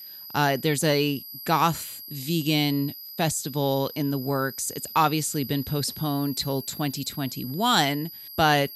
Uh, there's a goth vegan. Festival in the works. It's obviously been postponed till 2021,